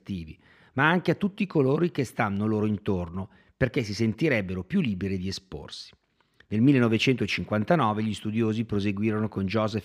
ma anche a tutti coloro che stanno loro intorno, perché si sentirebbero più liberi di esporsi. Nel 1959 gli studiosi proseguirono con